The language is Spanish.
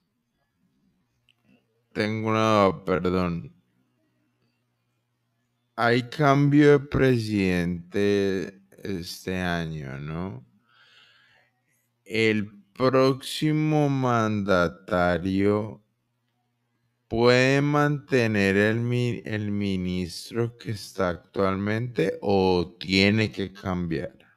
duda. Tengo una duda, perdón. Hay cambio de presidente este año, ¿no? ¿El próximo mandatario puede mantener el, el ministro que está actualmente o tiene que cambiar?